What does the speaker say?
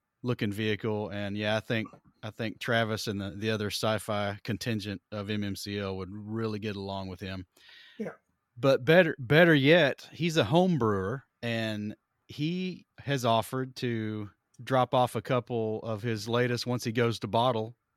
looking vehicle and yeah, I think. I think Travis and the, the other sci-fi contingent of MMCL would really get along with him. Yeah. But better better yet, he's a home brewer and he has offered to drop off a couple of his latest once he goes to bottle